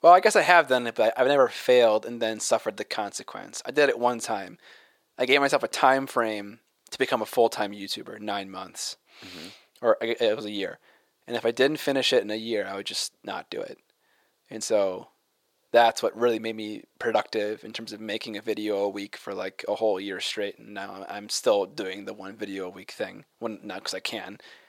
well i guess i have done it but i've never failed and then suffered the consequence i did it one time i gave myself a time frame to become a full-time youtuber nine months mm-hmm. or it was a year and if i didn't finish it in a year i would just not do it and so, that's what really made me productive in terms of making a video a week for like a whole year straight. And now I'm still doing the one video a week thing. When not because I can,